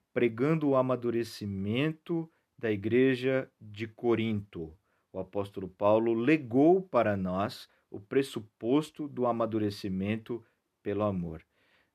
Pregando o amadurecimento da igreja de Corinto. O apóstolo Paulo legou para nós o pressuposto do amadurecimento pelo amor.